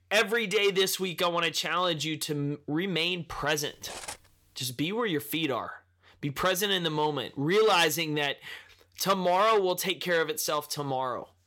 every day this week, I want to challenge you to remain present. Just be where your feet are, be present in the moment, realizing that. Tomorrow will take care of itself tomorrow,